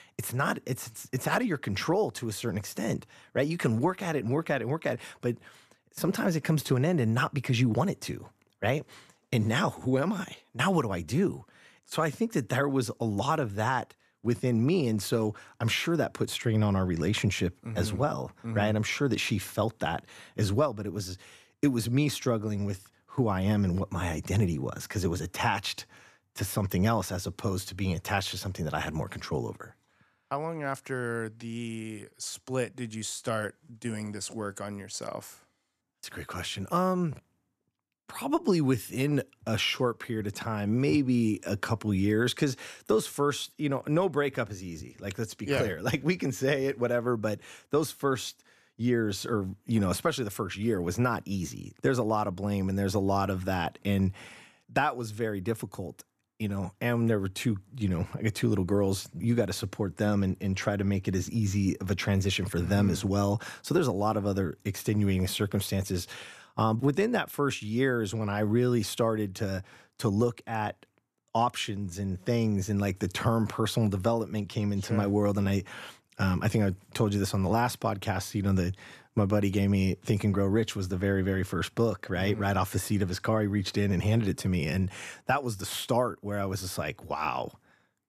it's, not, it's, it's, it's out of your control to a certain extent, right? You can work at it and work at it and work at it, but sometimes it comes to an end and not because you want it to, right? And now who am I? Now what do I do? So I think that there was a lot of that. Within me. And so I'm sure that put strain on our relationship mm-hmm. as well. Mm-hmm. Right. I'm sure that she felt that as well. But it was it was me struggling with who I am and what my identity was, because it was attached to something else as opposed to being attached to something that I had more control over. How long after the split did you start doing this work on yourself? It's a great question. Um Probably within a short period of time, maybe a couple years, because those first, you know, no breakup is easy. Like, let's be yeah. clear, like, we can say it, whatever, but those first years, or, you know, especially the first year was not easy. There's a lot of blame and there's a lot of that. And that was very difficult you know and there were two you know i got two little girls you got to support them and and try to make it as easy of a transition for them as well so there's a lot of other extenuating circumstances um, within that first year is when i really started to to look at options and things and like the term personal development came into sure. my world and i um, I think I told you this on the last podcast, you know the my buddy gave me Think and Grow Rich was the very very first book, right? Mm-hmm. Right off the seat of his car he reached in and handed it to me and that was the start where I was just like wow